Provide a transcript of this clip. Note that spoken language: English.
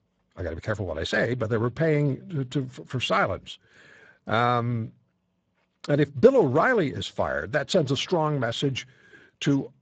I got to be careful what I say, but they were paying to, to, for, for silence. Um. And if Bill O'Reilly is fired, that sends a strong message to